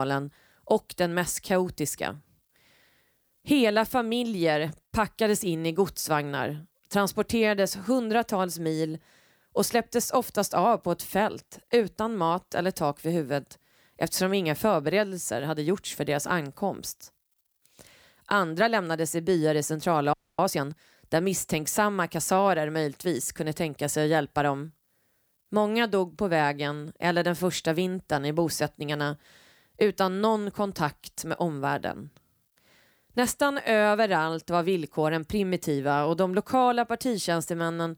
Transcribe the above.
och den mest kaotiska. Hela familjer packades in i godsvagnar, transporterades hundratals mil och släpptes oftast av på ett fält utan mat eller tak för huvudet eftersom inga förberedelser hade gjorts för deras ankomst. Andra lämnades i byar i Centralasien där misstänksamma kassarer möjligtvis kunde tänka sig att hjälpa dem. Många dog på vägen eller den första vintern i bosättningarna utan någon kontakt med omvärlden. Nästan överallt var villkoren primitiva och de lokala partitjänstemännen